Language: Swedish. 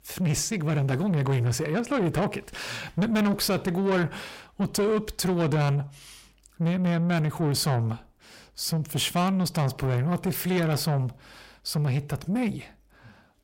fnissig varenda gång jag går in och säger jag har slagit i taket. Men, men också att det går att ta upp tråden med, med människor som, som försvann någonstans på vägen. Och att det är flera som, som har hittat mig.